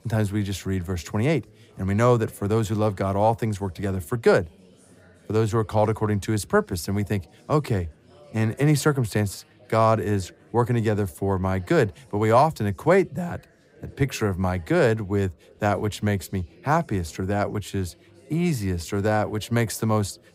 we just read verse 28, and we know that for those who love God, all things work together for good. For those who are called according to his purpose, and we think, okay, in any circumstance, God is working together for my good. But we often equate that. That picture of my good with that which makes me happiest, or that which is easiest, or that which makes the most